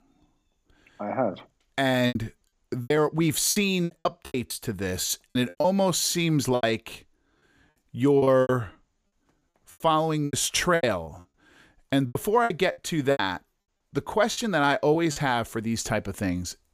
I have. And there we've seen updates to this, and it almost seems like you're following this trail. And before I get to that, the question that I always have for these type of things